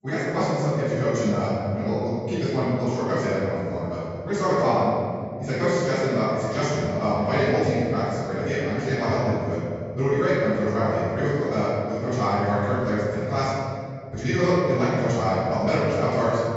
we got some questions and stuff to get to coach and, uh, you know, we'll, we'll keep this one a little short. We always say that. And it always goes longer, but we're going to start with Don. He said, coach is suggesting about a suggestion about inviting whole teams to practice is a great idea. I understand why Helton didn't do it, but it would be great under coach Riley. I agree with, uh, with Coach Hyde regarding current players and attending class. But you need to enlighten Coach Hyde about the metaverse, avatars,